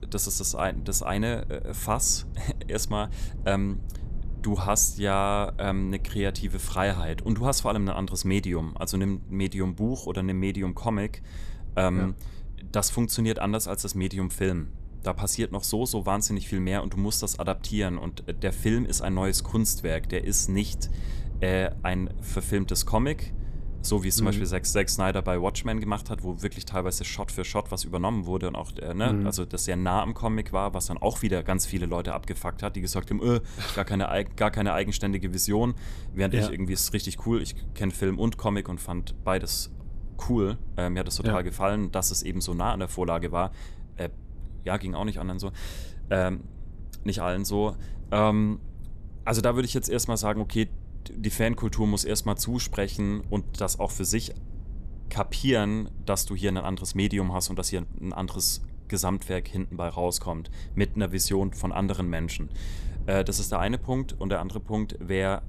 das ist das, ein, das eine Fass erstmal. Ähm, Du hast ja ähm, eine kreative Freiheit und du hast vor allem ein anderes Medium, also ein Medium Buch oder ein Medium Comic. Ähm, ja. Das funktioniert anders als das Medium Film. Da passiert noch so, so wahnsinnig viel mehr und du musst das adaptieren. Und der Film ist ein neues Kunstwerk, der ist nicht äh, ein verfilmtes Comic so wie es mhm. zum Beispiel Zack Snyder bei Watchmen gemacht hat, wo wirklich teilweise Shot für Shot was übernommen wurde und auch äh, ne, mhm. also das sehr nah am Comic war, was dann auch wieder ganz viele Leute abgefuckt hat, die gesagt haben, äh, gar keine gar keine eigenständige Vision, während ja. ich irgendwie ist richtig cool, ich kenne Film und Comic und fand beides cool, äh, mir hat das total ja. gefallen, dass es eben so nah an der Vorlage war, äh, ja ging auch nicht allen so, ähm, nicht allen so, ähm, also da würde ich jetzt erstmal mal sagen, okay die Fankultur muss erstmal zusprechen und das auch für sich kapieren, dass du hier ein anderes Medium hast und dass hier ein anderes Gesamtwerk hinten bei rauskommt mit einer Vision von anderen Menschen. Äh, das ist der eine Punkt. Und der andere Punkt Wer,